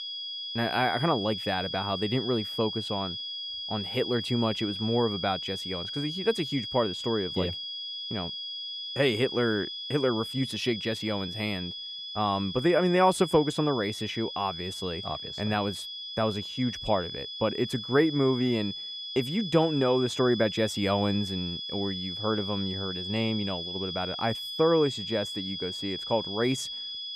and I, I kind of like that about how they didn't really focus on on Hitler too much. It was more of about Jesse Owens because that's a huge part of the story of like, yeah. you know, hey Hitler Hitler refused to shake Jesse Owens' hand, um, but they I mean they also focused on the race issue obviously, obviously, and that was that was a huge part of it. But it's a great movie and. If you don't know the story about Jesse Owens and/or you've heard of him, you heard his name, you know a little bit about it. I thoroughly suggest that you go see. It's called Race.